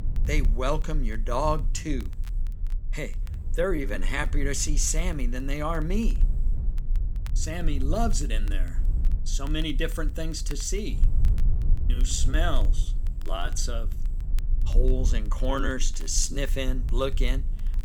they welcome your dog too hey. They're even happier to see Sammy than they are me. Sammy loves it in there. So many different things to see new smells, lots of holes and corners to sniff in, look in.